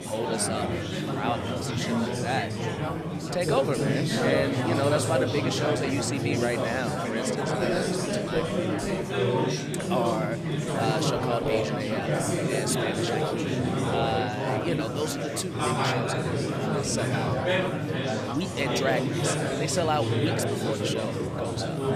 hold us up and be proud of us and shit like that. Yeah. We take over, man. And, yeah. you know, that's why the biggest shows at UCB right now, for instance, and I can only speak to my community, are a show called Asian AF and Spanish Aiki. Uh, You know, those are the two biggest shows at the theater that sell out we- and Drag Race. Mm-hmm. They sell out weeks before the show goes up